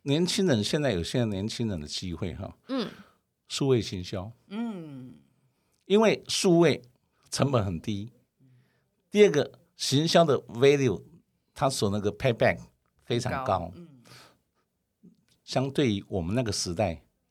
年轻人现在有些年轻人的机会哈，嗯，数位行销，嗯，因为数位成本很低。第二个行销的 value，他所那个 payback 非常高,高、嗯，相对于我们那个时代。